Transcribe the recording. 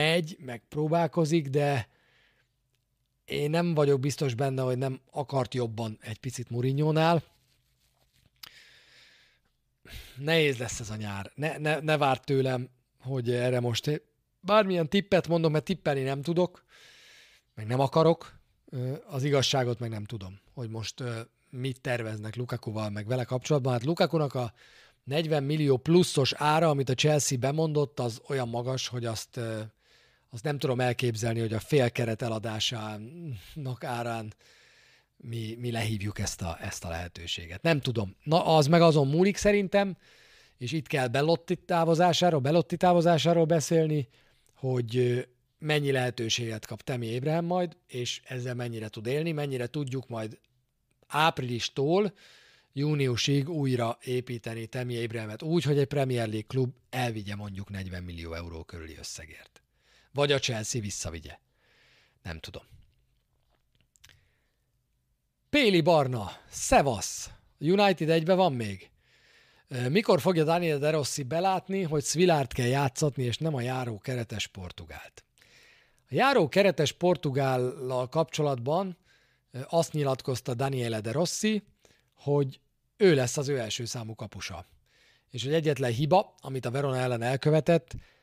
megpróbálkozik, de én nem vagyok biztos benne, hogy nem akart jobban egy picit Murinyónál. Nehéz lesz ez a nyár. Ne, ne, ne várt tőlem, hogy erre most bármilyen tippet mondom, mert tippelni nem tudok, meg nem akarok, az igazságot meg nem tudom, hogy most mit terveznek Lukakuval, meg vele kapcsolatban. Hát Lukakunak a 40 millió pluszos ára, amit a Chelsea bemondott, az olyan magas, hogy azt, azt nem tudom elképzelni, hogy a félkeret eladásának árán mi, mi lehívjuk ezt a, ezt a lehetőséget. Nem tudom. Na, az meg azon múlik szerintem, és itt kell belotti távozásáról, belotti távozásáról beszélni, hogy mennyi lehetőséget kap Temi Ébrehem majd, és ezzel mennyire tud élni, mennyire tudjuk majd áprilistól júniusig újra építeni Temi Ébrehemet úgy, hogy egy Premier League klub elvigye mondjuk 40 millió euró körüli összegért. Vagy a Chelsea visszavigye. Nem tudom. Péli Barna, Szevasz, United egybe van még? Mikor fogja Daniele De Rossi belátni, hogy Szvilárt kell játszatni, és nem a járó keretes Portugált? A járó keretes Portugállal kapcsolatban azt nyilatkozta Daniele De Rossi, hogy ő lesz az ő első számú kapusa. És hogy egyetlen hiba, amit a Verona ellen elkövetett,